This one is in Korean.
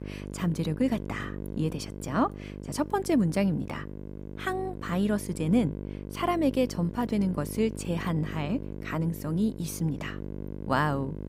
잠재력을 갖다. 이해되셨죠? 자, 첫 번째 문장입니다. 항바이러스제는 사람에게 전파되는 것을 제한할 가능성이 있습니다. 와우, wow.